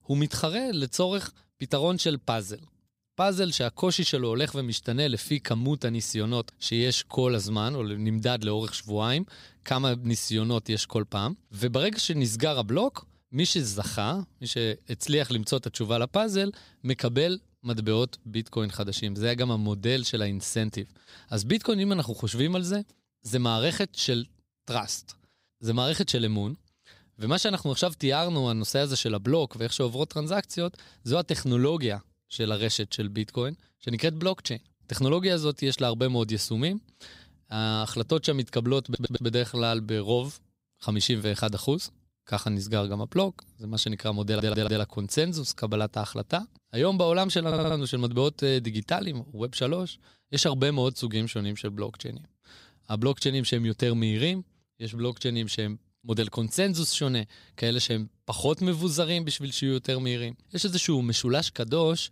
הוא מתחרה לצורך פתרון של פאזל. פאזל שהקושי שלו הולך ומשתנה לפי כמות הניסיונות שיש כל הזמן, או נמדד לאורך שבועיים, כמה ניסיונות יש כל פעם, וברגע שנסגר הבלוק, מי שזכה, מי שהצליח למצוא את התשובה לפאזל, מקבל מטבעות ביטקוין חדשים. זה היה גם המודל של האינסנטיב. אז ביטקוין, אם אנחנו חושבים על זה, זה מערכת של trust, זה מערכת של אמון, ומה שאנחנו עכשיו תיארנו, הנושא הזה של הבלוק ואיך שעוברות טרנזקציות, זו הטכנולוגיה של הרשת של ביטקוין, שנקראת בלוקצ'יין. הטכנולוגיה הזאת יש לה הרבה מאוד יישומים, ההחלטות שם מתקבלות בדרך כלל ברוב, 51%. ככה נסגר גם הפלוק, זה מה שנקרא מודל הקונצנזוס, קבלת ההחלטה. היום בעולם שלנו, של מטבעות דיגיטליים, ווב שלוש, יש הרבה מאוד סוגים שונים של בלוקצ'יינים. הבלוקצ'יינים שהם יותר מהירים, יש בלוקצ'יינים שהם מודל קונצנזוס שונה, כאלה שהם פחות מבוזרים בשביל שיהיו יותר מהירים. יש איזשהו משולש קדוש